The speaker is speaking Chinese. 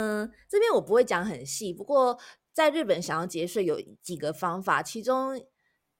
、这边我不会讲很细，不过在日本想要节税有几个方法，其中